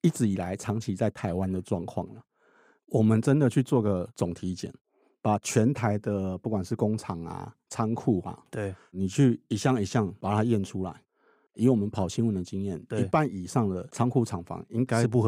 一直以来长期在台湾的状况了。我们真的去做个总体检，把全台的不管是工厂啊、仓库啊，对，你去一项一项把它验出来。以我们跑新闻的经验，一半以上的仓库厂房应该是不